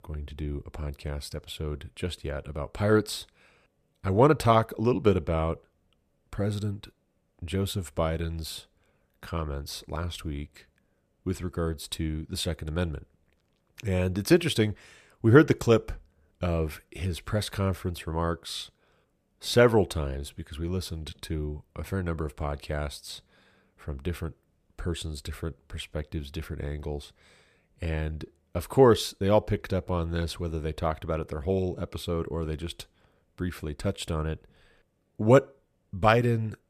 going to do a podcast episode just yet about pirates. I want to talk a little bit about President Joseph Biden's. Comments last week with regards to the Second Amendment. And it's interesting, we heard the clip of his press conference remarks several times because we listened to a fair number of podcasts from different persons, different perspectives, different angles. And of course, they all picked up on this, whether they talked about it their whole episode or they just briefly touched on it. What Biden